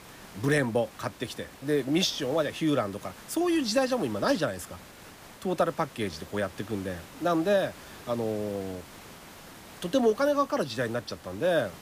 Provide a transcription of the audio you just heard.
ブレンボ買ってきて。で、ミッションは、ヒューランドから。そういう時代じゃもう今ないじゃないですか。トータルパッケージでこうやっていくんで。なんで、あの、とてもお金がかかる時代になっちゃったんで、